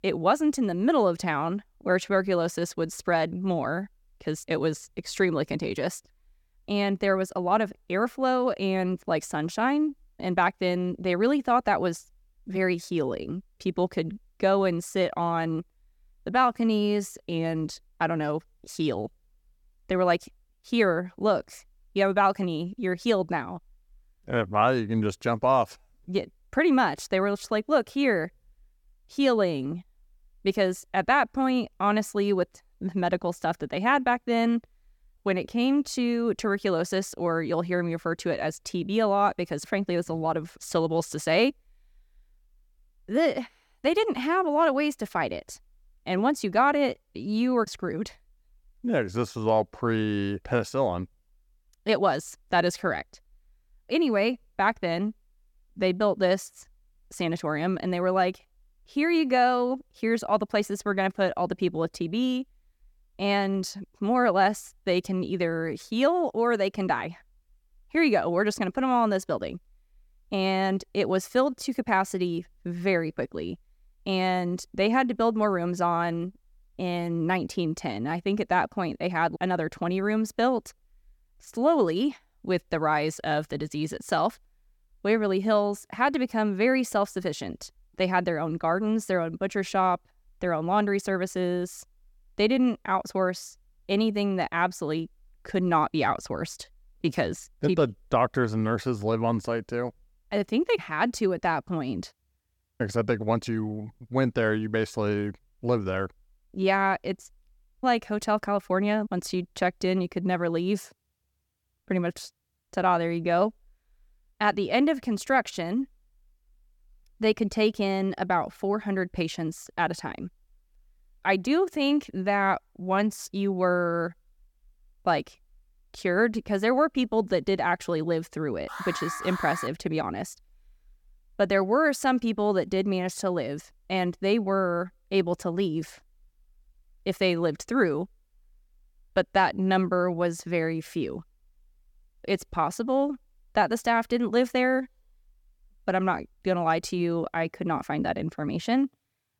It wasn't in the middle of town where tuberculosis would spread more. Because it was extremely contagious, and there was a lot of airflow and like sunshine. And back then, they really thought that was very healing. People could go and sit on the balconies, and I don't know, heal. They were like, "Here, look, you have a balcony. You're healed now." And if I, you can just jump off. Yeah, pretty much. They were just like, "Look here, healing," because at that point, honestly, with Medical stuff that they had back then. When it came to tuberculosis, or you'll hear me refer to it as TB a lot, because frankly, there's a lot of syllables to say. They they didn't have a lot of ways to fight it, and once you got it, you were screwed. Yeah, because this was all pre penicillin. It was. That is correct. Anyway, back then, they built this sanatorium, and they were like, "Here you go. Here's all the places we're going to put all the people with TB." and more or less they can either heal or they can die here you go we're just going to put them all in this building and it was filled to capacity very quickly and they had to build more rooms on in 1910 i think at that point they had another 20 rooms built slowly with the rise of the disease itself waverly hills had to become very self-sufficient they had their own gardens their own butcher shop their own laundry services they didn't outsource anything that absolutely could not be outsourced because didn't pe- the doctors and nurses live on site too. I think they had to at that point. Because I think once you went there, you basically lived there. Yeah. It's like Hotel California. Once you checked in, you could never leave. Pretty much, ta da, there you go. At the end of construction, they could take in about 400 patients at a time. I do think that once you were like cured, because there were people that did actually live through it, which is impressive to be honest. But there were some people that did manage to live and they were able to leave if they lived through, but that number was very few. It's possible that the staff didn't live there, but I'm not going to lie to you, I could not find that information.